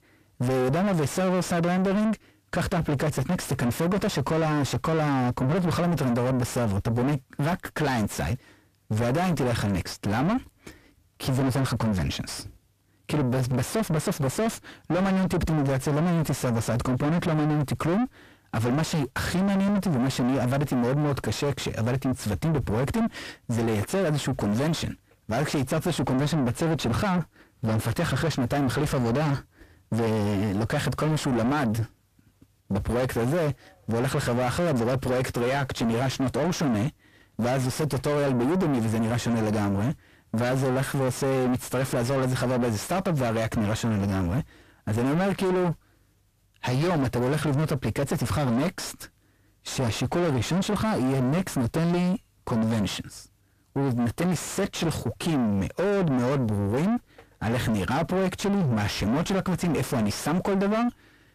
ויודע מה, וסרבר סייד רנדרינג, קח את האפליקציית נקסט, תקנפג אותה שכל, שכל הקומפוננט בכלל לא מתרנדרות בסרבר, אתה בונה רק ועדיין תלך על נקסט, למה? כי זה נותן לך קונבנשנס. כאילו בסוף בסוף בסוף לא מעניין אותי אופטימידציה, לא מעניין אותי server side component, לא מעניין אותי כלום, אבל מה שהכי מעניין אותי ומה שאני עבדתי מאוד מאוד קשה כשעבדתי עם צוותים בפרויקטים, זה לייצר איזשהו קונבנשן. ואז כשייצרת איזשהו קונבנשן בצוות שלך, והמפתח אחרי שנתיים מחליף עבודה, ולוקח את כל מה שהוא למד בפרויקט הזה, והולך לחברה אחרת ורואה פרויקט ריאקט שנראה שנות אור שונה, ואז עושה טוטוריאל ביודמי וזה נראה שונה לגמרי, ואז הולך ועושה, מצטרף לעזור לאיזה חבר באיזה סטארט-אפ והריאק נראה שונה לגמרי. אז אני אומר כאילו, היום אתה הולך לבנות אפליקציה, תבחר נקסט, שהשיקול הראשון שלך יהיה נקסט נותן לי קונבנשנס. הוא נותן לי סט של חוקים מאוד מאוד ברורים על איך נראה הפרויקט שלי, מה השמות של הקבצים, איפה אני שם כל דבר.